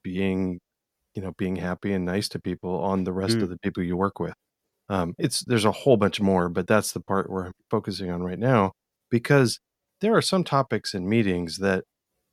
being, you know, being happy and nice to people on the rest mm. of the people you work with. Um, it's there's a whole bunch more, but that's the part we're focusing on right now because there are some topics in meetings that